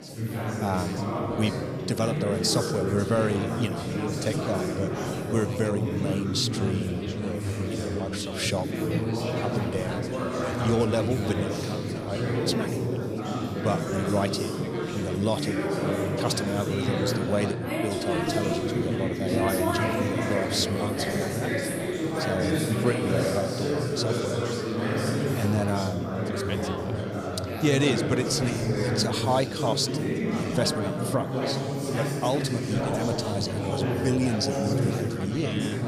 Um, we've developed our own software. We're a very, you know, I mean, you're a tech guy, but we're a very mainstream. We're a you know Microsoft Shop—we're up and down at your level, vanilla code, right? We're smack in the middle, this, but we write it. We've got a lot of custom algorithms. The way that we've built our intelligence, we've got a lot of AI engines. We do a lot of smarts around that. So we've written and developed all our own software. It's very cool. And then um, it's expensive, though, right? Yeah, it is. But it's an—it's a high cost investment up front. But ultimately, you can amortize it across billions of movement every year.